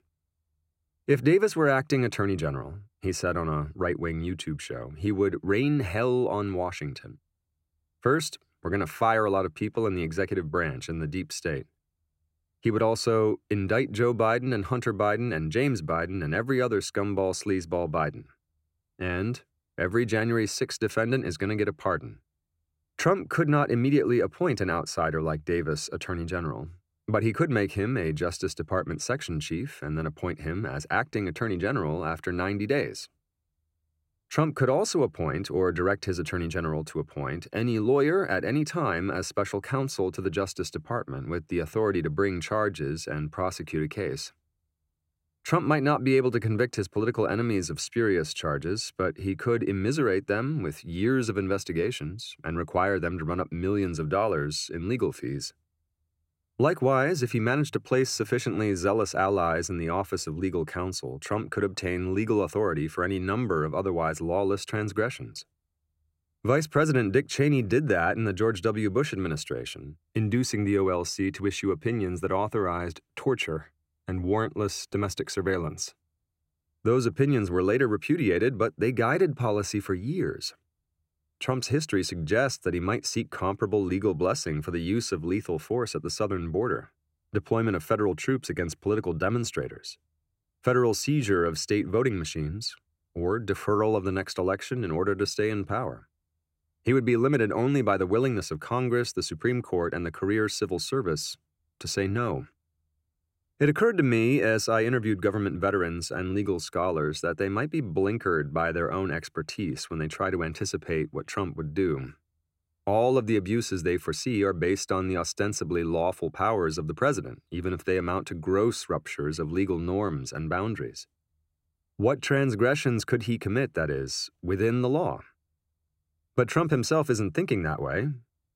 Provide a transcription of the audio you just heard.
If Davis were acting Attorney General, he said on a right wing YouTube show, he would rain hell on Washington. First, we're going to fire a lot of people in the executive branch in the deep state. He would also indict Joe Biden and Hunter Biden and James Biden and every other scumball sleazeball Biden. And every January 6th defendant is going to get a pardon. Trump could not immediately appoint an outsider like Davis Attorney General, but he could make him a Justice Department Section Chief and then appoint him as Acting Attorney General after 90 days. Trump could also appoint or direct his attorney general to appoint any lawyer at any time as special counsel to the Justice Department with the authority to bring charges and prosecute a case. Trump might not be able to convict his political enemies of spurious charges, but he could immiserate them with years of investigations and require them to run up millions of dollars in legal fees. Likewise, if he managed to place sufficiently zealous allies in the office of legal counsel, Trump could obtain legal authority for any number of otherwise lawless transgressions. Vice President Dick Cheney did that in the George W. Bush administration, inducing the OLC to issue opinions that authorized torture and warrantless domestic surveillance. Those opinions were later repudiated, but they guided policy for years. Trump's history suggests that he might seek comparable legal blessing for the use of lethal force at the southern border, deployment of federal troops against political demonstrators, federal seizure of state voting machines, or deferral of the next election in order to stay in power. He would be limited only by the willingness of Congress, the Supreme Court, and the career civil service to say no. It occurred to me as I interviewed government veterans and legal scholars that they might be blinkered by their own expertise when they try to anticipate what Trump would do. All of the abuses they foresee are based on the ostensibly lawful powers of the president, even if they amount to gross ruptures of legal norms and boundaries. What transgressions could he commit, that is, within the law? But Trump himself isn't thinking that way.